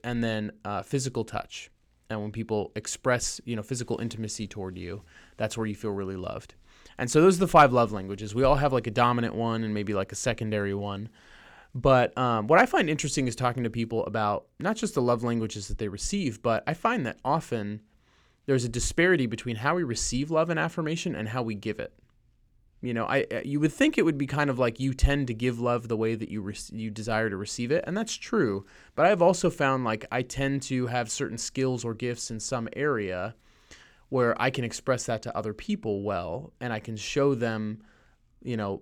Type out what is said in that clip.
And then uh, physical touch, and when people express you know physical intimacy toward you, that's where you feel really loved. And so those are the five love languages. We all have like a dominant one and maybe like a secondary one. But um, what I find interesting is talking to people about not just the love languages that they receive, but I find that often. There's a disparity between how we receive love and affirmation and how we give it. You know, I, you would think it would be kind of like you tend to give love the way that you re- you desire to receive it, and that's true, but I've also found like I tend to have certain skills or gifts in some area where I can express that to other people well and I can show them you know